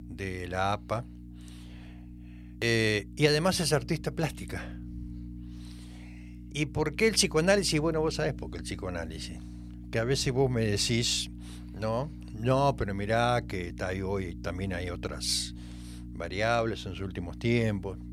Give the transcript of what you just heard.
de la APA, eh, y además es artista plástica. ¿Y por qué el psicoanálisis? Bueno, vos sabés, porque el psicoanálisis. Que a veces vos me decís, no, no pero mirá que está ahí hoy también hay otras variables en sus últimos tiempos.